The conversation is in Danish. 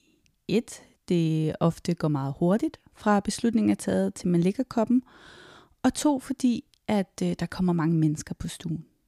et, det ofte går meget hurtigt fra beslutningen er taget til man ligger koppen, og to, fordi at der kommer mange mennesker på stuen.